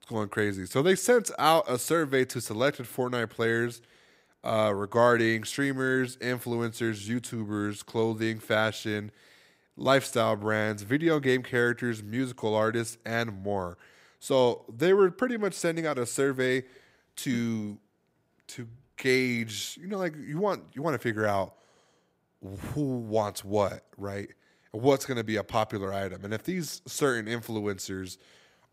Going crazy, so they sent out a survey to selected Fortnite players uh, regarding streamers, influencers, YouTubers, clothing, fashion, lifestyle brands, video game characters, musical artists, and more. So they were pretty much sending out a survey to to gauge, you know, like you want you want to figure out who wants what, right? What's going to be a popular item, and if these certain influencers